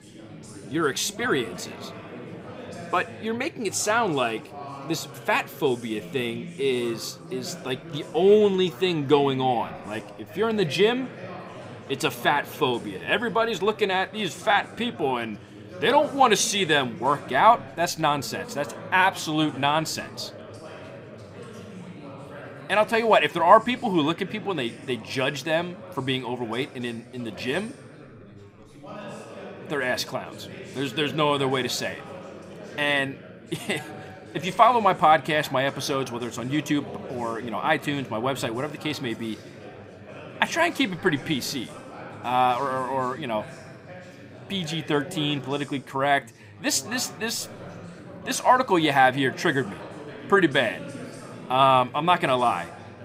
your experiences but you're making it sound like this fat phobia thing is is like the only thing going on like if you're in the gym it's a fat phobia everybody's looking at these fat people and they don't want to see them work out that's nonsense that's absolute nonsense and I'll tell you what: if there are people who look at people and they, they judge them for being overweight and in, in the gym, they're ass clowns. There's there's no other way to say it. And if you follow my podcast, my episodes, whether it's on YouTube or you know iTunes, my website, whatever the case may be, I try and keep it pretty PC, uh, or, or or you know PG thirteen, politically correct. This this this this article you have here triggered me pretty bad. Um I'm not gonna lie